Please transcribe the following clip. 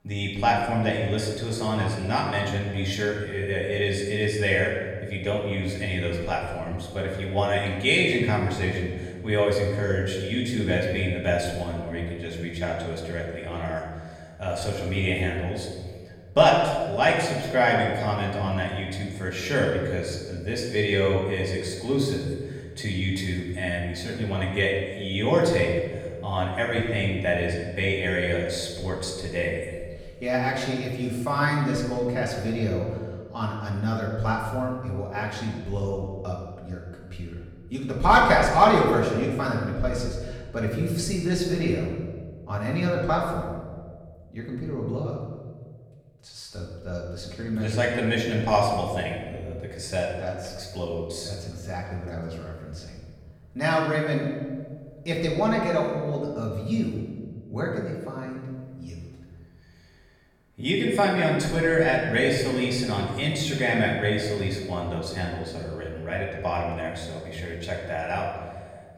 the platform that you listen to us on is not mentioned, be sure it is—it is there if you don't use any of those platforms but if you want to engage in conversation we always encourage YouTube as being the best one or you can just reach out to us directly on our uh, social media handles but like subscribe and comment on that YouTube for sure because this video is exclusive to YouTube and we certainly want to get your take on everything that is Bay Area sports today yeah actually if you find this goldcast video on another platform, it will actually blow up your computer. You, could, the podcast audio version, you can find that many places. But if you see this video on any other platform, your computer will blow up. It's just the, the, the security measure, just like the Mission Impossible thing, the the cassette that explodes. That's exactly what I was referencing. Now, Raymond, if they want to get a hold of you, where can they find you? You can find me on Twitter at Ray Salise and on Instagram at Ray Salise1. Those handles are written right at the bottom there. So be sure to check that out